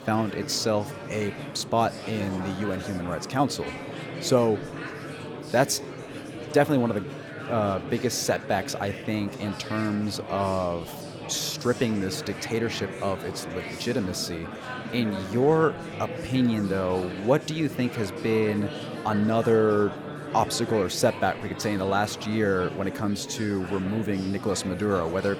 found itself a spot in the UN Human Rights Council. So that's definitely one of the uh, biggest setbacks, I think, in terms of stripping this dictatorship of its legitimacy. In your opinion, though, what do you think has been another obstacle or setback we could say in the last year when it comes to removing Nicolas Maduro, whether